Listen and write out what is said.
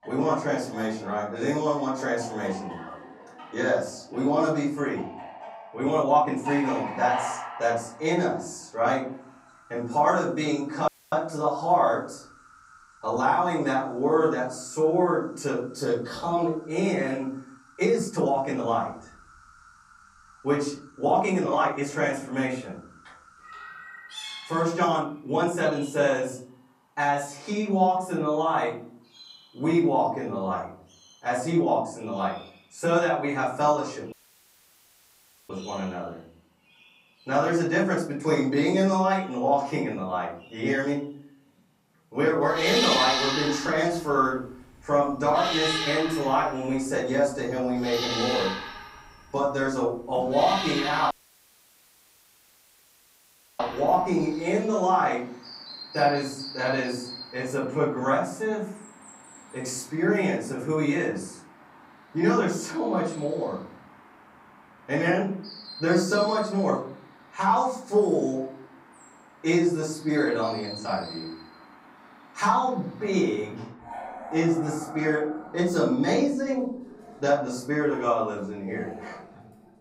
We want transformation, right? Does anyone want transformation? Yes, we want to be free. We want to walk in freedom. That's that's in us, right? And part of being cut to the heart, allowing that word, that sword to, to come in, is to walk in the light. Which walking in the light is transformation. First 1 John 1:7 1, says, "As he walks in the light, we walk in the light, as he walks in the light, so that we have fellowship with one another." now there's a difference between being in the light and walking in the light do you hear me we're, we're in the light we've been transferred from darkness into light when we said yes to him we made him lord but there's a, a walking out walking in the light that is that is it's a progressive experience of who he is you know there's so much more amen there's so much more how full is the spirit on the inside of you. How big is the spirit? It's amazing that the spirit of God lives in here.